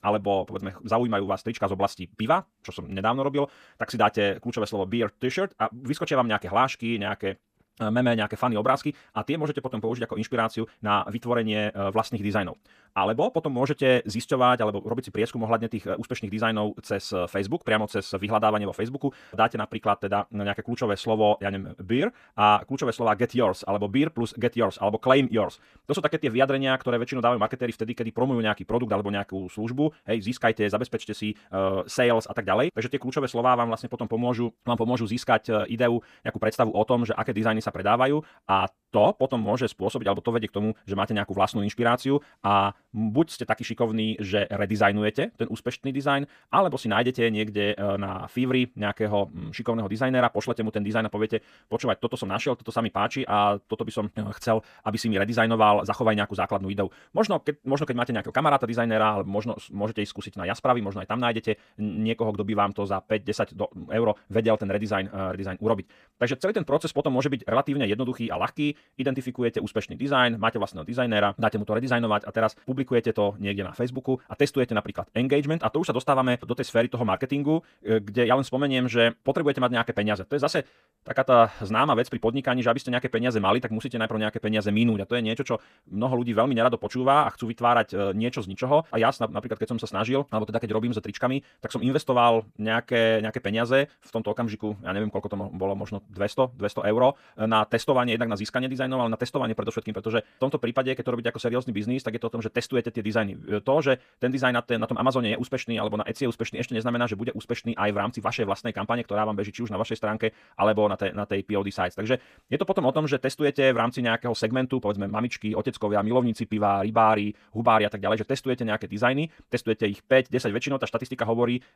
alebo povedzme zaujímajú vás trička z oblasti piva, čo som nedávno robil, tak si dáte kľúčové slovo beer t-shirt a vyskočia vám nejaké hlášky, nejaké meme, nejaké funny obrázky a tie môžete potom použiť ako inšpiráciu na vytvorenie vlastných dizajnov. Alebo potom môžete zisťovať alebo robiť si prieskum ohľadne tých úspešných dizajnov cez Facebook, priamo cez vyhľadávanie vo Facebooku. Dáte napríklad teda nejaké kľúčové slovo, ja neviem, beer a kľúčové slova get yours alebo beer plus get yours alebo claim yours. To sú také tie vyjadrenia, ktoré väčšinu dávajú marketéri vtedy, kedy promujú nejaký produkt alebo nejakú službu. Hej, získajte, zabezpečte si sales a tak ďalej. Takže tie kľúčové slová vám vlastne potom pomôžu, vám pomôžu získať ideu, nejakú predstavu o tom, že aké dizajny sa predávajú a to potom môže spôsobiť, alebo to vedie k tomu, že máte nejakú vlastnú inšpiráciu a Buď ste takí šikovní, že redizajnujete ten úspešný dizajn, alebo si nájdete niekde na Fivri nejakého šikovného dizajnera, pošlete mu ten dizajn a poviete, počúvaj, toto som našiel, toto sa mi páči a toto by som chcel, aby si mi redizajnoval, zachovaj nejakú základnú ideu. Možno keď, možno keď máte nejakého kamaráta dizajnera, alebo možno, môžete ísť skúsiť na Jaspravi, možno aj tam nájdete niekoho, kto by vám to za 5-10 euro vedel ten redesign, redesign urobiť. Takže celý ten proces potom môže byť relatívne jednoduchý a ľahký. Identifikujete úspešný dizajn, máte vlastného dizajnera, dáte mu to redesignovať a teraz publikujete to niekde na Facebooku a testujete napríklad engagement a to už sa dostávame do tej sféry toho marketingu, kde ja len spomeniem, že potrebujete mať nejaké peniaze. To je zase taká tá známa vec pri podnikaní, že aby ste nejaké peniaze mali, tak musíte najprv nejaké peniaze minúť. A to je niečo, čo mnoho ľudí veľmi nerado počúva a chcú vytvárať niečo z ničoho. A ja napríklad, keď som sa snažil, alebo teda keď robím s tričkami, tak som investoval nejaké, nejaké, peniaze v tomto okamžiku, ja neviem, koľko to bolo, možno 200, 200 eur, na testovanie, jednak na získanie dizajnov, ale na testovanie predovšetkým, pretože v tomto prípade, keď to robíte ako seriózny biznis, tak je to o tom, že testujete tie dizajny. To, že ten dizajn na, te, na tom Amazone je úspešný, alebo na Etsy je úspešný, ešte neznamená, že bude úspešný aj v rámci vašej vlastnej kampane, ktorá vám beží či už na vašej stránke, alebo na tej, na tej POD sites. Takže je to potom o tom, že testujete v rámci nejakého segmentu, povedzme mamičky, oteckovia, milovníci piva, rybári, hubári a tak ďalej, že testujete nejaké dizajny, testujete ich 5, 10 väčšinou, tá štatistika hovorí,